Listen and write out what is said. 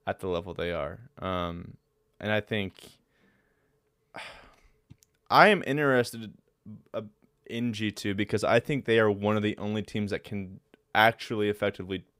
at the level they are um, and i think I am interested in G2 because I think they are one of the only teams that can actually effectively